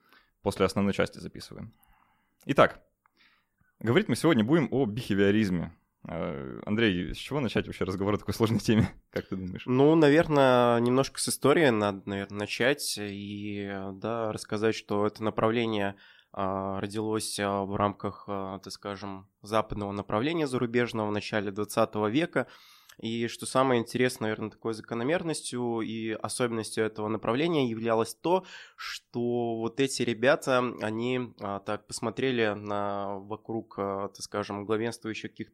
После основной части записываем. Итак, говорить мы сегодня будем о бихевиоризме. Андрей, с чего начать вообще разговор о такой сложной теме? Как ты думаешь? Ну, наверное, немножко с истории надо, наверное, начать. И да, рассказать, что это направление родилось в рамках, так скажем, западного направления зарубежного в начале 20 века. И что самое интересное, наверное, такой закономерностью и особенностью этого направления являлось то, что вот эти ребята они а, так посмотрели на вокруг, а, так скажем, главенствующих